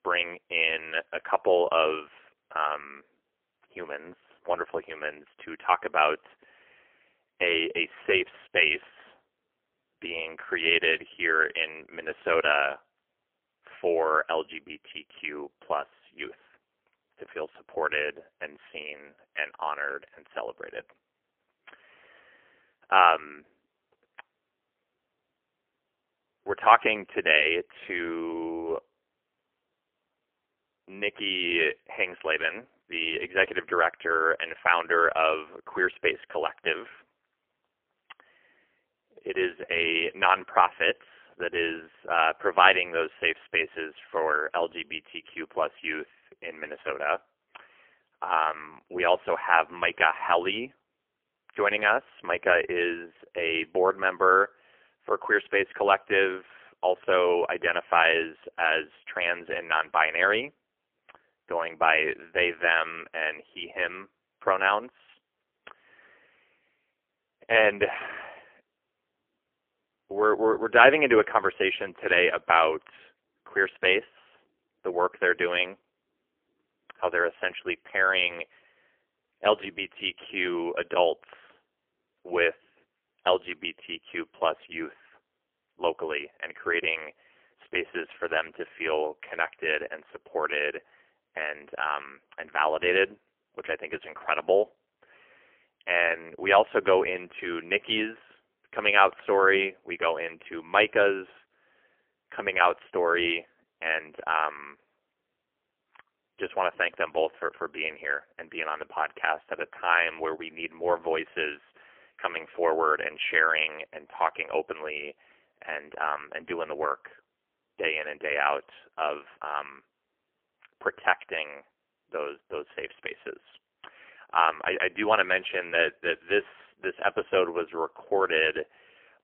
bring in a couple of um humans, wonderful humans to talk about a a safe space being created here in Minnesota for LGBTQ plus youth to feel supported and seen and honored and celebrated um we're talking today to Nikki Hangsleben, the executive director and founder of Queer Space Collective. It is a nonprofit that is uh, providing those safe spaces for LGBTQ plus youth in Minnesota. Um, we also have Micah Helly joining us. Micah is a board member. For a Queer Space Collective also identifies as trans and non binary, going by they, them, and he, him pronouns. And we're, we're, we're diving into a conversation today about Queer Space, the work they're doing, how they're essentially pairing LGBTQ adults with. LGBTQ plus youth locally, and creating spaces for them to feel connected and supported, and um, and validated, which I think is incredible. And we also go into Nikki's coming out story. We go into Micah's coming out story, and um, just want to thank them both for, for being here and being on the podcast at a time where we need more voices. Coming forward and sharing and talking openly and um, and doing the work, day in and day out of um, protecting those those safe spaces. Um, I, I do want to mention that that this this episode was recorded